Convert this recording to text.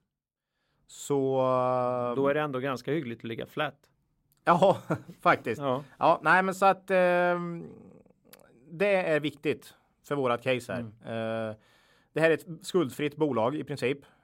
Så uh... då är det ändå ganska hyggligt att ligga flat. ja faktiskt. Ja. ja nej men så att uh, det är viktigt för vårat case här. Mm. Uh, det här är ett skuldfritt bolag i princip.